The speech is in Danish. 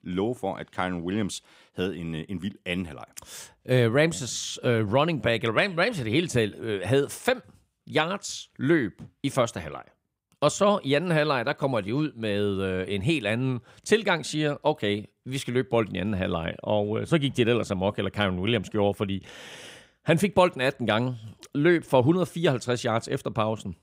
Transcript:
lov for, at Kyron Williams havde en, en vild anden halvleg. Rams' uh, running back, eller Rams i det hele taget, havde fem yards løb i første halvleg. Og så i anden halvleg, der kommer de ud med øh, en helt anden tilgang siger, okay, vi skal løbe bolden i anden halvleg. Og øh, så gik de det ellers som Mokke eller Karen Williams gjorde, fordi han fik bolden 18 gange, løb for 154 yards efter pausen